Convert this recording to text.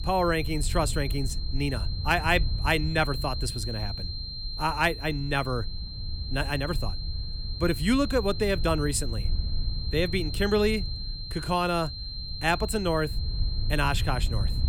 power rankings, trust rankings. Nina, I, I, I never thought this was going to happen. I, I I never, I never thought. But if you look at what they have done recently, they have beaten Kimberly, Kakana, Appleton North, and Oshkosh North.